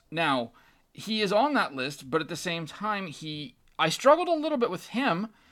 now he is on that list but at the same time he i struggled a little bit with him